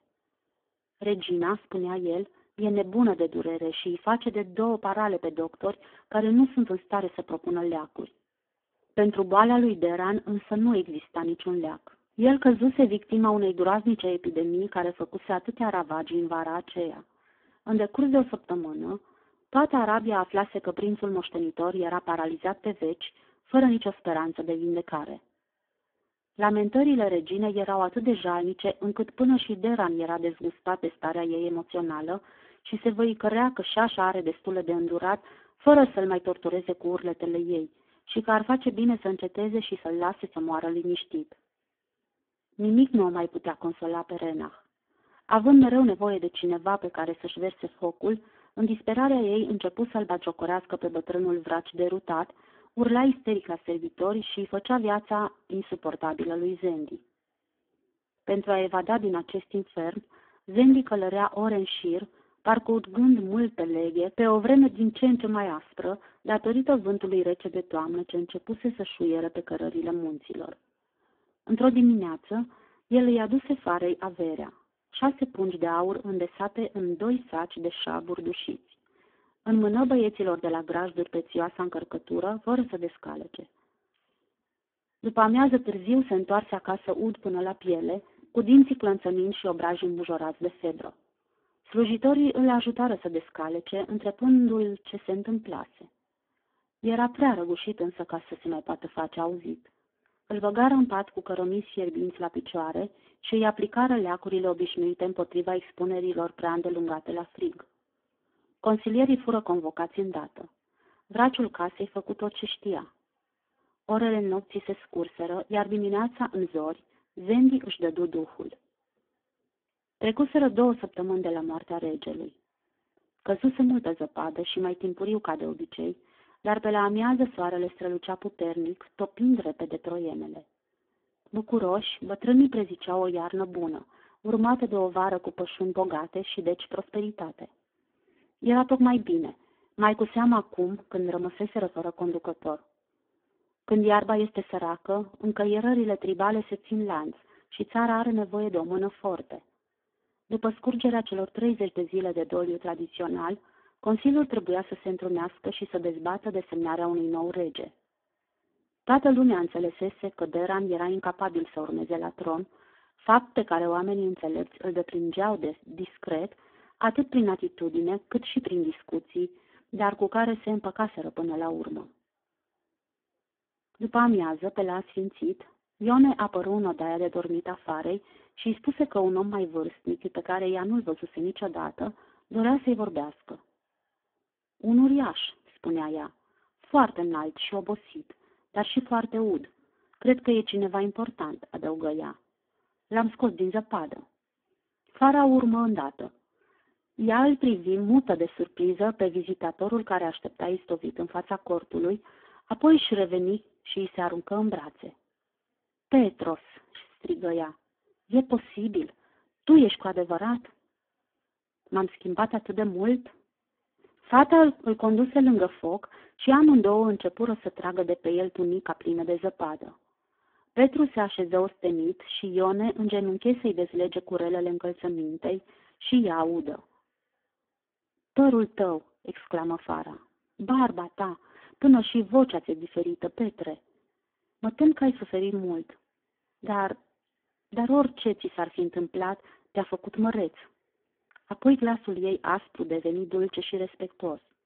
Regina, spunea el, e nebună de durere și îi face de două parale pe doctori care nu sunt în stare să propună leacuri. Pentru boala lui Deran însă nu exista niciun leac. El căzuse victima unei groaznice epidemii care făcuse atâtea ravagii în vara aceea în decurs de o săptămână, toată Arabia aflase că prințul moștenitor era paralizat pe veci, fără nicio speranță de vindecare. Lamentările regine erau atât de jalnice încât până și Deran era dezgustat de starea ei emoțională și se cărea că și are destule de îndurat fără să-l mai tortureze cu urletele ei și că ar face bine să înceteze și să-l lase să moară liniștit. Nimic nu o mai putea consola pe Renah având mereu nevoie de cineva pe care să-și verse focul, în disperarea ei început să-l bagiocorească pe bătrânul vraci derutat, urla isteric la servitori și îi făcea viața insuportabilă lui Zendi. Pentru a evada din acest infern, Zendi călărea ore în șir, parcurgând multe leghe pe o vreme din ce în ce mai aspră, datorită vântului rece de toamnă ce începuse să șuiere pe cărările munților. Într-o dimineață, el îi aduse farei averea, șase pungi de aur îndesate în doi saci de șaburi dușiți. În mână băieților de la grajduri prețioasa încărcătură, fără să descalece. După amiază târziu se întoarse acasă ud până la piele, cu dinții clănțănind și obraji îmbujorați de febră. Slujitorii îl ajutară să descalece, întrepându-l ce se întâmplase. Era prea răgușit însă ca să se mai poată face auzit îl băgară în pat cu cărămizi fierbinți la picioare și îi aplicară leacurile obișnuite împotriva expunerilor prea îndelungate la frig. Consilierii fură convocați în dată. Vraciul casei făcut tot ce știa. Orele nopții se scurseră, iar dimineața, în zori, Zendi își dădu duhul. Trecuseră două săptămâni de la moartea regelui. Căzuse multă zăpadă și mai timpuriu ca de obicei, dar pe la amiază soarele strălucea puternic, topind repede troienele. Bucuroși, bătrânii preziceau o iarnă bună, urmată de o vară cu pășuni bogate și deci prosperitate. Era tocmai bine, mai cu seamă acum, când rămăseseră fără conducător. Când iarba este săracă, încăierările tribale se țin lanț și țara are nevoie de o mână forte. După scurgerea celor 30 de zile de doliu tradițional, Consiliul trebuia să se întrunească și să dezbată desemnarea unui nou rege. Toată lumea înțelesese că Deran era incapabil să urmeze la tron, fapt pe care oamenii înțelepți îl deplingeau de discret, atât prin atitudine cât și prin discuții, dar cu care se împăcaseră până la urmă. După amiază, pe la asfințit, Ione apăru în odaia de dormit afarei și îi spuse că un om mai vârstnic, pe care ea nu-l văzuse niciodată, dorea să-i vorbească, un uriaș, spunea ea, foarte înalt și obosit, dar și foarte ud. Cred că e cineva important, adăugă ea. L-am scos din zăpadă. Fara urmă îndată. Ea îl privi mută de surpriză pe vizitatorul care aștepta istovit în fața cortului, apoi și reveni și îi se aruncă în brațe. Petros, și strigă ea, e posibil, tu ești cu adevărat? M-am schimbat atât de mult, Fata îl, îl, conduse lângă foc și amândouă începură să tragă de pe el tunica plină de zăpadă. Petru se așeză ostenit și Ione îngenunche să-i dezlege curelele încălțămintei și ea audă. Părul tău!" exclamă Fara. Barba ta! Până și vocea ți-e diferită, Petre! Mă tem că ai suferit mult, dar, dar orice ți s-ar fi întâmplat te-a făcut măreț!" Apoi glasul ei aspru deveni dulce și respectuos.